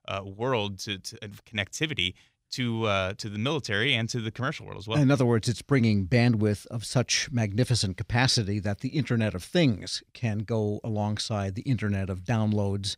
world to, to of connectivity. To, uh to the military and to the commercial world as well in other words it's bringing bandwidth of such magnificent capacity that the internet of things can go alongside the internet of downloads